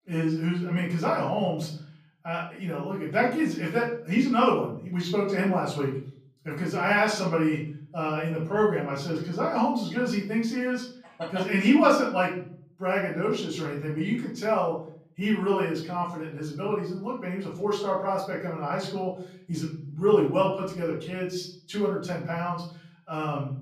is who's I mean, cause I have holmes. Uh, you know, look, if that kid's, if that, he's another one. He, we spoke to him last week. If, cause I asked somebody uh, in the program, I says, cause I home's as good as he thinks he is. Cause, and he wasn't like braggadocious or anything, but you could tell he really is confident in his abilities. And look, man, he was a four star prospect coming to high school. He's a really well put together kid, 210 pounds. Um,